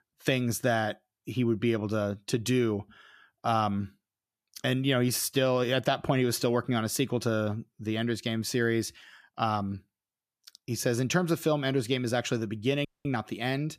things that he would be able to to do um, and, you know, he's still, at that point, he was still working on a sequel to the Ender's Game series. Um, he says, in terms of film, Ender's Game is actually the beginning, not the end.